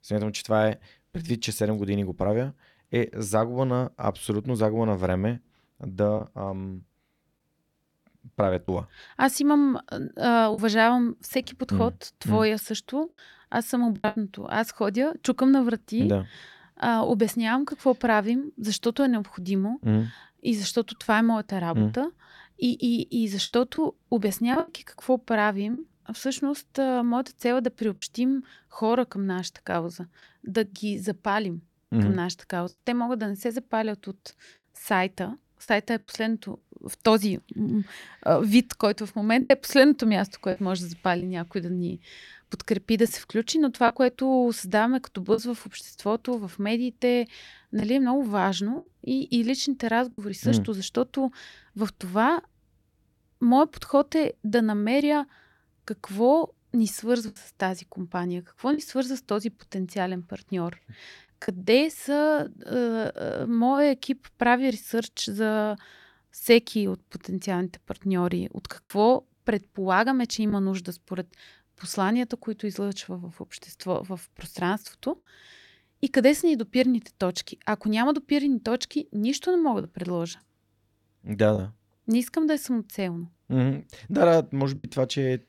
Смятам, че това е. Предвид, че 7 години го правя, е загуба на абсолютно загуба на време да. Правя това. Аз имам а, уважавам всеки подход mm. твоя mm. също, аз съм обратното. Аз ходя, чукам на врати, а, обяснявам, какво правим, защото е необходимо mm. и защото това е моята работа. Mm. И, и, и защото обяснявайки, какво правим, всъщност, а, моята цел е да приобщим хора към нашата кауза. Да ги запалим mm. към нашата кауза. Те могат да не се запалят от сайта. Сайта е последното в този а, вид, който в момента е последното място, което може да запали някой да ни подкрепи, да се включи. Но това, което създаваме като бъз в обществото, в медиите, нали, е много важно. И, и личните разговори също, защото в това мой подход е да намеря какво ни свързва с тази компания, какво ни свързва с този потенциален партньор. Къде са е, е, моя екип прави ресърч за всеки от потенциалните партньори? От какво предполагаме, че има нужда според посланията, които излъчва в общество, в пространството, и къде са ни допирните точки? Ако няма допирни точки, нищо не мога да предложа. Да, да. Не искам да е самоцелно. Mm-hmm. Да, да, може би това, че